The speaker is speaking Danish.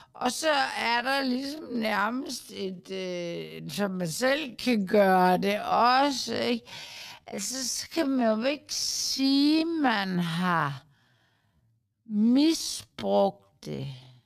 Og så er der ligesom nærmest et, øh, som man selv kan gøre det også. Ikke? Altså, Så kan man jo ikke sige, at man har misbrugt det.